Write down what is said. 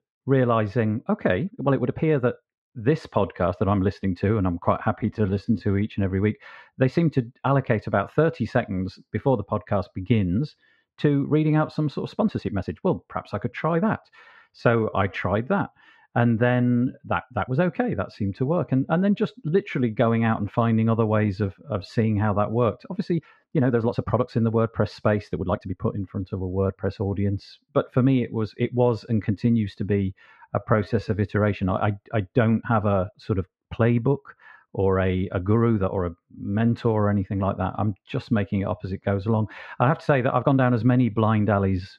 realizing okay well it would appear that this podcast that i'm listening to and i'm quite happy to listen to each and every week they seem to allocate about 30 seconds before the podcast begins to reading out some sort of sponsorship message well perhaps i could try that so i tried that and then that that was okay that seemed to work and and then just literally going out and finding other ways of of seeing how that worked obviously you know, there's lots of products in the WordPress space that would like to be put in front of a WordPress audience. But for me, it was, it was and continues to be a process of iteration. I I don't have a sort of playbook or a, a guru that, or a mentor or anything like that. I'm just making it up as it goes along. I have to say that I've gone down as many blind alleys,